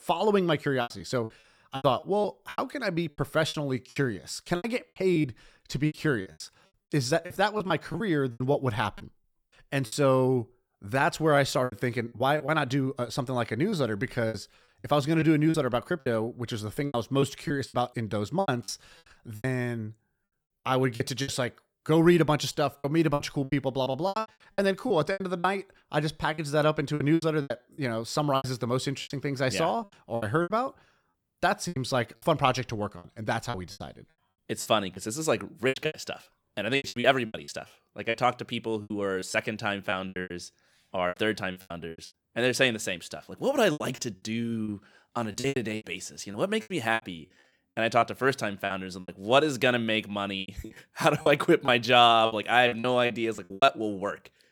following my curiosity. So I thought, well, how can I be professionally curious? Can I get paid to be curious? is that if that was my career then what would happen and so that's where i started thinking why, why not do something like a newsletter because if i was going to do a newsletter about crypto which is the thing i was most curious about in those months then i would get to just like go read a bunch of stuff go meet a bunch of cool people blah blah blah and then cool at the end of the night i just package that up into a newsletter that you know summarizes the most interesting things i yeah. saw or i heard about that seems like a fun project to work on and that's how we decided it's funny because this is like rich guy stuff and I think it should be everybody's stuff. Like, I talk to people who are second time founders or third time founders, and they're saying the same stuff. Like, what would I like to do on a day to day basis? You know, what makes me happy? And I talk to first time founders and, like, what is going to make money? How do I quit my job? Like, I have no ideas. Like, what will work?